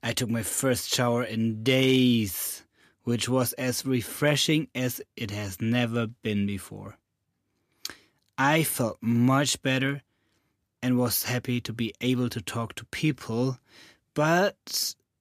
I took my first shower in days, which was as refreshing as it has never been before. I felt much better and was happy to be able to talk to people, but